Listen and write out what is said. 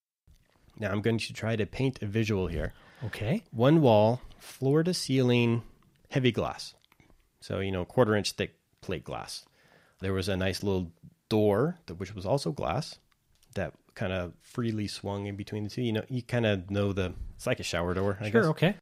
Now I'm going to try to paint a visual here. Okay. One wall, floor to ceiling, heavy glass. So, you know, quarter inch thick plate glass. There was a nice little door, which was also glass, that Kind of freely swung in between the two. You know, you kind of know the, it's like a shower door, I sure, guess. Sure, okay.